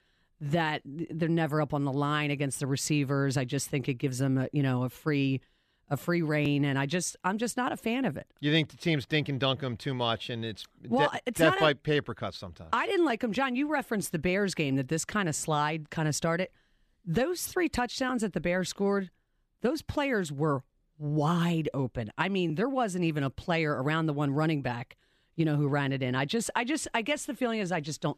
that they're never up on the line against the receivers. I just think it gives them a, you know a free a free reign, and I just I'm just not a fan of it. You think the teams dink and dunk them too much, and it's well, de- it's not by a, paper cuts sometimes. I didn't like them, John. You referenced the Bears game that this kind of slide kind of started. Those three touchdowns that the Bears scored. Those players were wide open. I mean, there wasn't even a player around the one running back, you know, who ran it in. I just I just I guess the feeling is I just